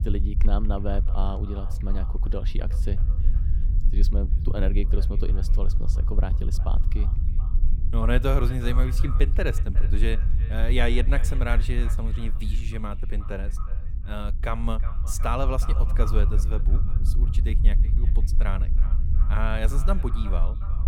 ty lidi k nám na web a udělat jsme nějakou jako další akci. Takže jsme tu energii, kterou jsme to investovali, jsme zase jako vrátili zpátky. No ono je to hrozně zajímavý s tím Pinterestem, protože já jednak jsem rád, že samozřejmě víš, že máte Pinterest, kam stále vlastně odkazujete z webu, z určitých nějakých jako podstránek. A já jsem se tam podíval,